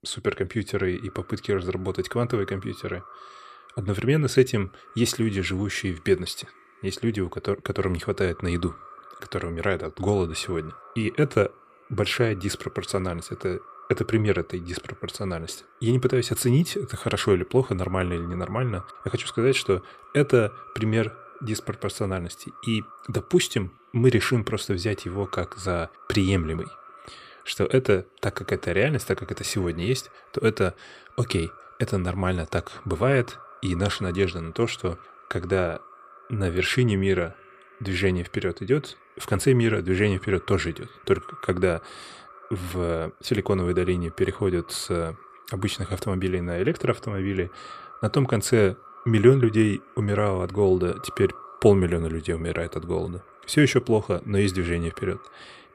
суперкомпьютеры, и попытки разработать квантовые компьютеры Одновременно с этим есть люди, живущие в бедности Есть люди, у которых, которым не хватает на еду который умирает от голода сегодня. И это большая диспропорциональность. Это, это пример этой диспропорциональности. Я не пытаюсь оценить, это хорошо или плохо, нормально или ненормально. Я хочу сказать, что это пример диспропорциональности. И, допустим, мы решим просто взять его как за приемлемый. Что это, так как это реальность, так как это сегодня есть, то это окей, это нормально, так бывает. И наша надежда на то, что когда на вершине мира движение вперед идет, в конце мира движение вперед тоже идет. Только когда в Силиконовой долине переходят с обычных автомобилей на электроавтомобили, на том конце миллион людей умирало от голода, теперь полмиллиона людей умирает от голода. Все еще плохо, но есть движение вперед.